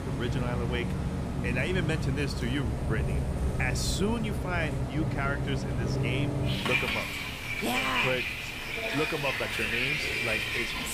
the original island wake and i even mentioned this to you brittany as soon you find new characters in this game, look them up. Yeah, and put look them up like their names. Like is